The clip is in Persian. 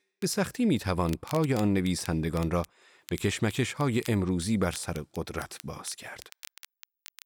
به سختی می توان پای آن نویسندگان را به کشمکش های امروزی بر سر قدرت باز کرد.